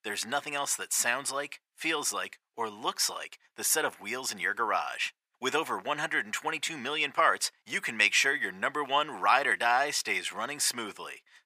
There's nothing else that sounds like, feels like, or looks like the set of wheels in your garage. With over 122 million parts, you can make sure your number one ride or die stays running smoothly,